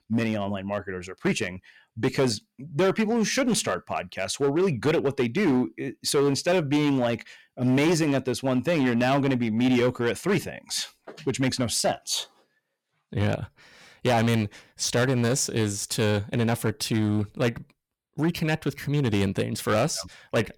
many online marketers are preaching. Because there are people who shouldn't start podcasts who are really good at what they do. So instead of being like amazing at this one thing, you're now going to be mediocre at three things, which makes no sense. Yeah. Yeah. I mean, starting this is to, in an effort to like reconnect with community and things for us. Yeah. Like,